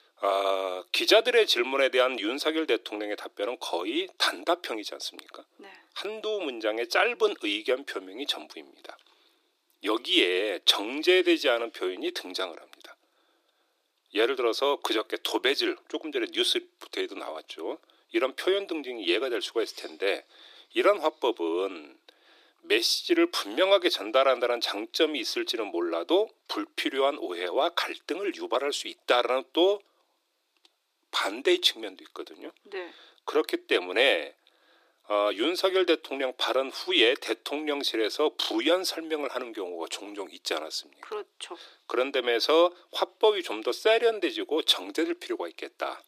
아, 기자들의 질문에 대한 윤석열 대통령의 답변은 거의 단답형이지 않습니까? 네. 한두 문장의 짧은 의견 표명이 전부입니다. 여기에 정제되지 않은 표현이 등장을 합니다. 예를 들어서 그저께 도배질 조금 전에 뉴스 부터에도 나왔죠. 이런 표현 등등이 예가 될 수가 있을 텐데, 이런 화법은 메시지를 분명하게 전달한다는 장점이 있을지는 몰라도 불필요한 오해와 갈등을 유발할 수 있다라는 또 반대의 측면도 있거든요. 네. 그렇기 때문에. 아, 어, 윤석열 대통령 발언 후에 대통령실에서 부연 설명을 하는 경우가 종종 있지 않았습니까? 그렇죠. 그런 데에서 화법이 좀더세련돼지고 정제될 필요가 있겠다.